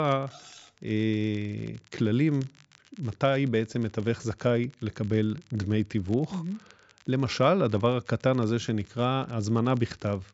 כללים מתי בעצם מתווך זכאי לקבל דמי תיווך. Mm-hmm. למשל, הדבר הקטן הזה שנקרא הזמנה בכתב,